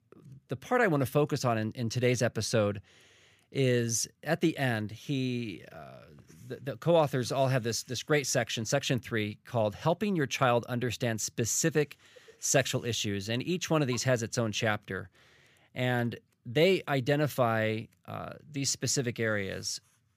the part i want to focus on in, in today's episode is at the end he uh, the, the co-authors all have this, this great section section three called helping your child understand specific Sexual issues, and each one of these has its own chapter, and they identify uh, these specific areas